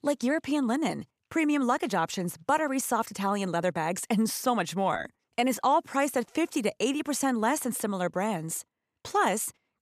like european linen premium luggage options buttery soft italian leather bags and so much more and it's all priced at 50 to 80 percent less than similar brands plus